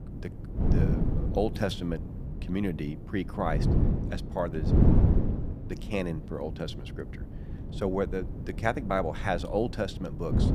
the, the Old Testament. Community pre Christ as part of the the canon for Old Testament scripture. So where the the Catholic Bible has Old Testament books